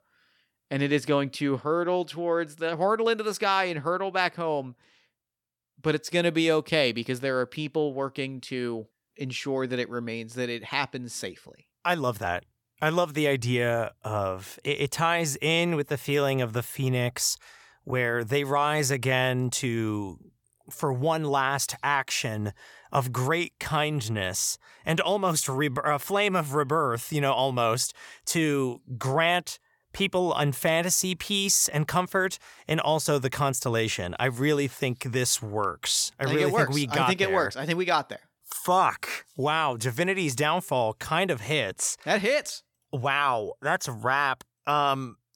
and it is going to hurtle towards the hurtle into the sky and hurtle back home but it's going to be okay because there are people working to ensure that it remains that it happens safely i love that i love the idea of it, it ties in with the feeling of the phoenix where they rise again to, for one last action of great kindness and almost re- a flame of rebirth, you know, almost to grant people unfantasy fantasy peace and comfort and also the constellation. I really think this works. I, I think really it works. think we got there. I think there. it works. I think we got there. Fuck. Wow. Divinity's Downfall kind of hits. That hits. Wow. That's a wrap. Um,